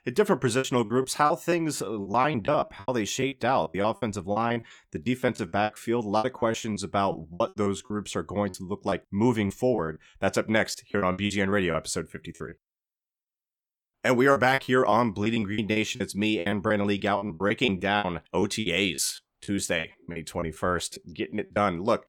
the different positional groups how things lined up how they shaped out the offensive line the defensive backfield a lot of questions about what those groups are going to look like moving forward that's up next here on bgn radio episode 53 and we are back here on bleeding green nation it's me and brandon lee gouten breaking down otas tuesday may 21st getting it done look